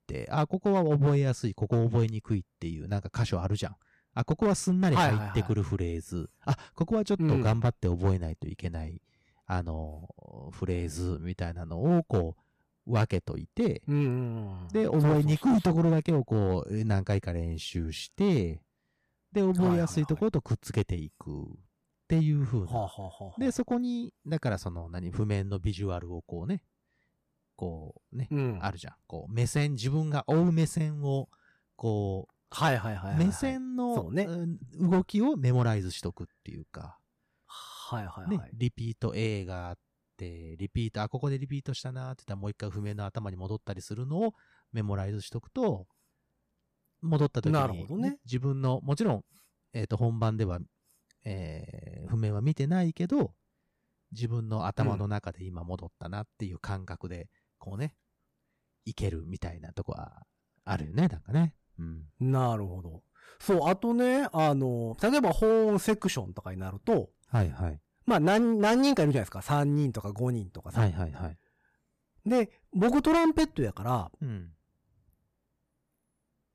て、あ、ここは覚えやすい、ここ覚えにくいっていう、なんか箇所あるじゃん。あ、ここはすんなり入ってくるフレーズ。あ、ここはちょっと頑張って覚えないといけない。あのフレーズみたいなのをこう分けといてで覚えにくいところだけをこう何回か練習してで覚えやすいところとくっつけていくっていう風うにでそこにだからその何譜面のビジュアルをこうねこうねあるじゃんこう目線自分が追う目線をこう目線の動きをメモライズしとくっていうか。はいはいはいね、リピート A があってリピートあここでリピートしたなって言ったらもう一回不明の頭に戻ったりするのをメモライズしとくと戻った時に、ねなるほどね、自分のもちろん、えー、と本番では譜面、えー、は見てないけど自分の頭の中で今戻ったなっていう感覚で、うん、こうねいけるみたいなとこはあるよねなんかね、うん。なるほどそうあとねあの例えば本セクションとかになると。はいはい、まあ何,何人かいるじゃないですか3人とか5人とかさはいはいはいで僕トランペットやから、